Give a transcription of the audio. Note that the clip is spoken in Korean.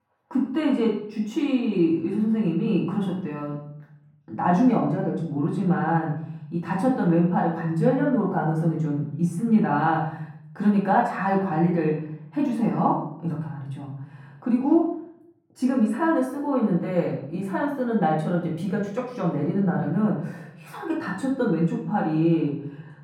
그때 이제 주치의 사 선생님이 그러셨대요 나중에 언제가 될지 모르지만 이 다쳤던 왼팔에 관절염이 올 가능성이 좀 있습니다 그러니까 잘 관리를 해주세요 이렇게 말이죠 그리고 지금 이 사연을 쓰고 있는데 이 사연 쓰는 날처럼 이제 비가 추적추적 내리는 날에는 이상하게 다쳤던 왼쪽 팔이